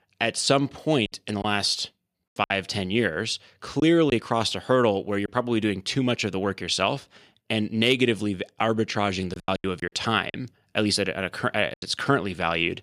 at some point in the last five, 10 years, clearly crossed a hurdle where you're probably doing too much of the work yourself and negatively arbitraging the value of your time. At least at, a, at a, as it's currently valued